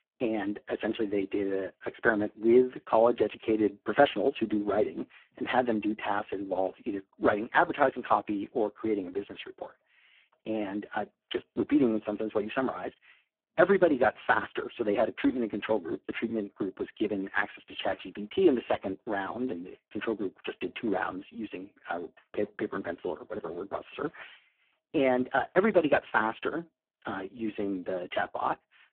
And essentially they did an experiment with college educated professionals who do writing and had them do tasks that involved either writing advertising copy or creating a business report. And uh, just repeating in some sense what you summarized, everybody got faster so they had a treatment and control group the treatment group was given access to chat gpt in the second round and the control group just did two rounds using uh, paper and pencil or whatever word processor and uh, everybody got faster uh, using the chatbot uh,